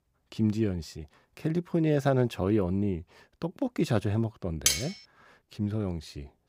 김지현 씨, 캘리포니아에 사는 저희 언니, 떡볶이 자주 해 먹던데, 김소영 씨,